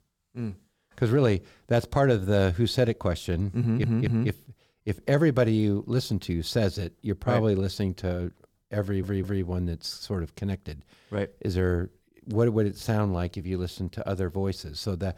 mm. really that's part of the who said it question mm-hmm. if if everybody you listen to says it you're probably right. listening to everyone that's sort of connected right is there what would it sound like if you listened to other voices? So that